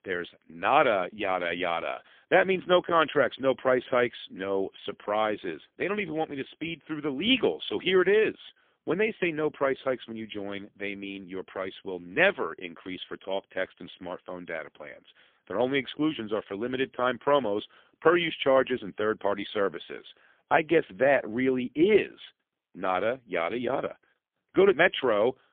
there's nada yada yada. That means no contracts, no price hikes, no surprises. They don't even want me to speed through the legal, so here it is. When they say no price hikes when you join, they mean your price will never increase for talk, text, and smartphone data plans. Their only exclusions are for limited time promos, per use charges, and third party services. I guess that really is nada, yada, yada. Go to Metro